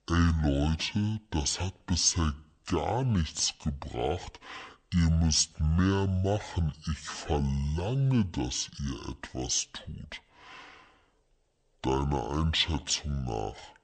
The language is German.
Ey Leute, das hat bisher gar nichts gebracht, ihr müsst mehr machen, ich verlange, dass ihr etwas tut. Deiner Einschätzung nach